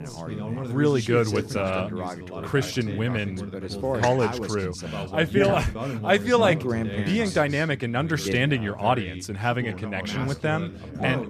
really good with the Christian women college crew i feel yeah. like, i feel like being dynamic and understanding your audience and having a connection with them yeah. and